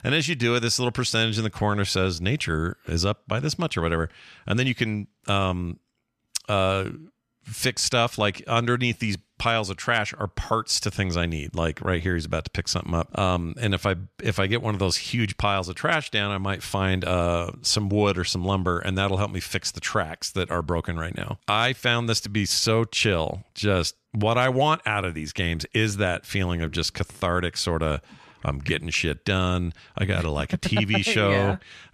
and as you do it this little percentage in the corner says nature is up by this much or whatever and then you can um uh fix stuff like underneath these piles of trash are parts to things i need like right here he's about to pick something up um and if i if i get one of those huge piles of trash down i might find uh some wood or some lumber and that'll help me fix the tracks that are broken right now i found this to be so chill just what I want out of these games is that feeling of just cathartic sort of "I'm getting shit done. I got like a TV show.